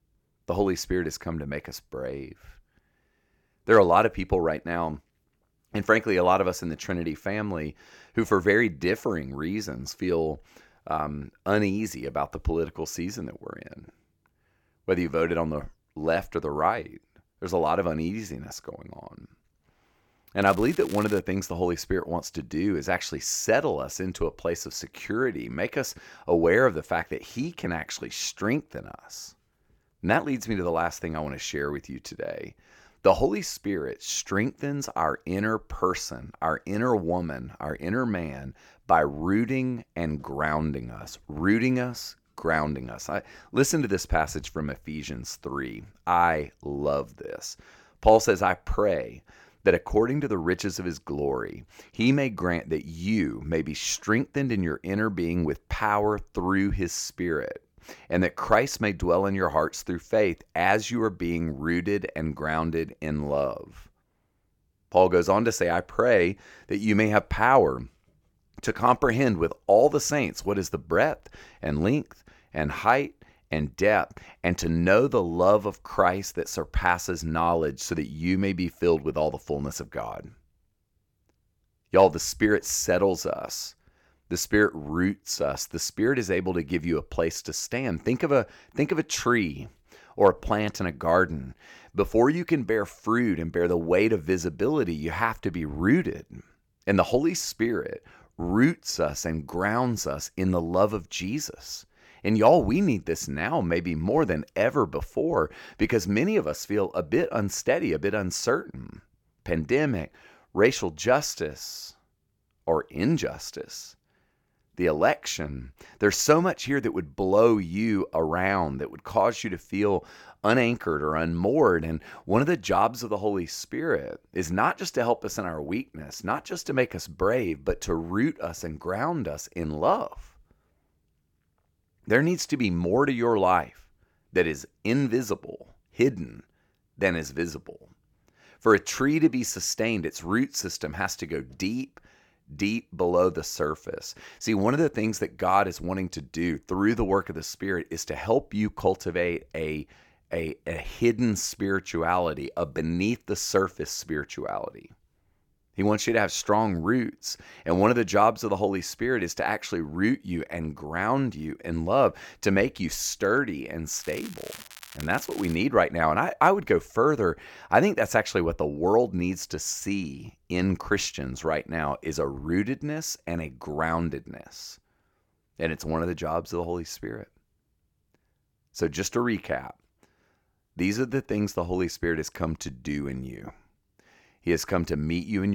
The Holy Spirit has come to make us brave. There are a lot of people right now. And frankly, a lot of us in the Trinity family who, for very differing reasons, feel um, uneasy about the political season that we're in. Whether you voted on the left or the right, there's a lot of uneasiness going on. And I believe that one of the things the Holy Spirit wants to do is actually settle us into a place of security, make us aware of the fact that He can actually strengthen us. And that leads me to the last thing I want to share with you today. The Holy Spirit strengthens our inner person, our inner woman, our inner man, by rooting and grounding us. Rooting us, grounding us. I, listen to this passage from Ephesians 3. I love this. Paul says, I pray that according to the riches of his glory, he may grant that you may be strengthened in your inner being with power through his spirit. And that Christ may dwell in your hearts through faith as you are being rooted and grounded in love. Paul goes on to say, I pray that you may have power to comprehend with all the saints what is the breadth and length and height and depth, and to know the love of Christ that surpasses knowledge, so that you may be filled with all the fullness of God. Y'all, the Spirit settles us. The Spirit roots us. The Spirit is able to give you a place to stand. Think of, a, think of a tree or a plant in a garden. Before you can bear fruit and bear the weight of visibility, you have to be rooted. And the Holy Spirit roots us and grounds us in the love of Jesus. And y'all, we need this now, maybe more than ever before, because many of us feel a bit unsteady, a bit uncertain. Pandemic, racial justice, or injustice the election there's so much here that would blow you around that would cause you to feel unanchored or unmoored and one of the jobs of the holy spirit is not just to help us in our weakness not just to make us brave but to root us and ground us in love there needs to be more to your life that is invisible hidden than is visible for a tree to be sustained its root system has to go deep deep below the surface. See, one of the things that God is wanting to do through the work of the Spirit is to help you cultivate a a a hidden spirituality, a beneath the surface spirituality. He wants you to have strong roots, and one of the jobs of the Holy Spirit is to actually root you and ground you in love, to make you sturdy and stable and that's what we need right now and I, I would go further i think that's actually what the world needs to see in christians right now is a rootedness and a groundedness and it's one of the jobs of the holy spirit so just to recap these are the things the holy spirit has come to do in you he has come to meet you in